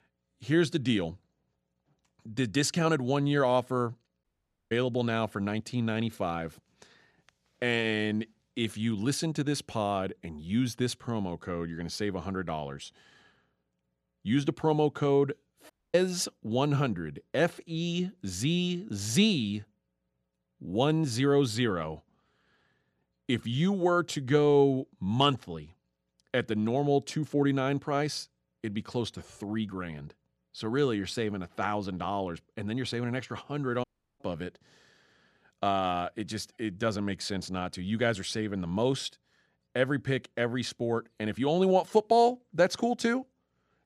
here's the deal the discounted one year offer available now for 19.95 and if you listen to this pod and use this promo code, you're going to save $100. Use the promo code FEZ100, F E Z Z100. If you were to go monthly at the normal $249 price, it'd be close to three grand. So, really, you're saving $1,000 and then you're saving an extra 100 on top of it uh it just it doesn't make sense not to. You guys are saving the most every pick every sport and if you only want football that's cool too.